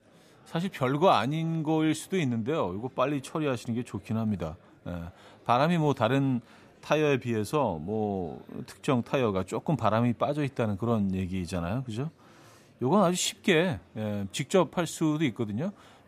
사실 별거 아닌 거일 수도 있는데요. 이거 빨리 처리하시는 게 좋긴 합니다. 예, 바람이 뭐, 다른 타이어에 비해서 뭐, 특정 타이어가 조금 바람이 빠져 있다는 그런 얘기잖아요. 그죠? 요건 아주 쉽게 예, 직접 할 수도 있거든요